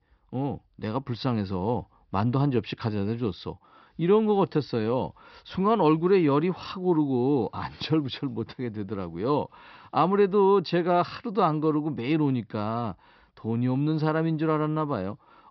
어, 내가 불쌍해서 만두 한 접시 가져다 줬어. 이런 것 같았어요. 순간 얼굴에 열이 확 오르고 안절부절 못하게 되더라고요. 아무래도 제가 하루도 안 걸고 매일 오니까 돈이 없는 사람인 줄 알았나 봐요.